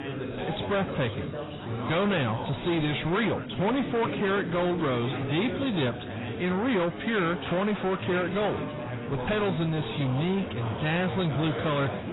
it's breathtaking Go now to see this real 24 karat gold rose, deeply dipped in real pure 24 karat gold, with petals in this unique and dazzling blue color